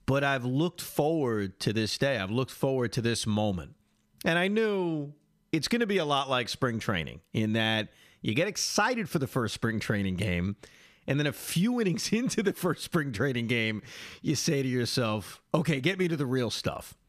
but i've looked forward to this day i've looked forward to this moment and i knew it's going to be a lot like spring training in that you get excited for the first spring training game and then a few innings into the first spring training game you say to yourself okay get me to the real stuff